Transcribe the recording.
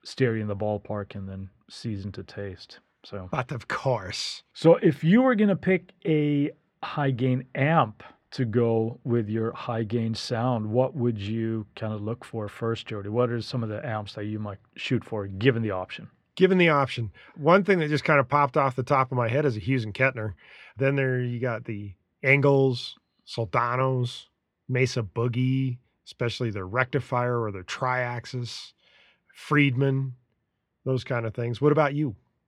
steer you in the ballpark, and then season to taste. So, but of course. So if you were going to pick a high gain amp to go with your high gain sound, what would you kind of look for first, Jody? What are some of the amps that you might shoot for, given the option? Given the option, one thing that just kind of popped off the top of my head is a Hughes and Kettner. Then there you got the Angles, Soldanos, Mesa Boogie, especially their rectifier or their triaxis, Friedman, those kind of things. What about you?